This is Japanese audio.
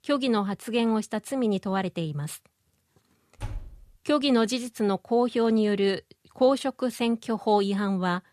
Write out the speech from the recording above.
虚偽の発言をした罪に問われています。虚偽のの事実公公表による公職選挙法違反は、